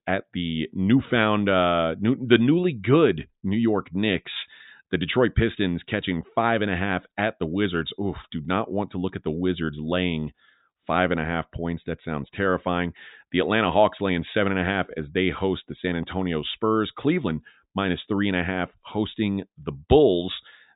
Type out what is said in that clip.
at the newfound, uh, new, the newly good New York Knicks. The Detroit Pistons catching five and a half at the Wizards. Oof, do not want to look at the Wizards laying five and a half points. That sounds terrifying. The Atlanta Hawks laying seven and a half as they host the San Antonio Spurs. Cleveland minus three and a half hosting the Bulls.